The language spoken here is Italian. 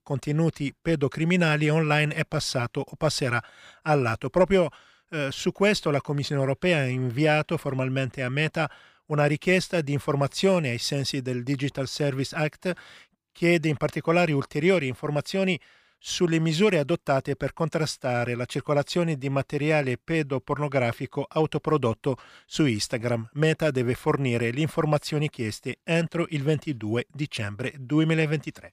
contenuti pedocriminali online è passato o passerà al lato. Proprio eh, su questo, la Commissione europea ha inviato formalmente a Meta. Una richiesta di informazioni ai sensi del Digital Service Act chiede in particolare ulteriori informazioni sulle misure adottate per contrastare la circolazione di materiale pedopornografico autoprodotto su Instagram. Meta deve fornire le informazioni chieste entro il 22 dicembre 2023.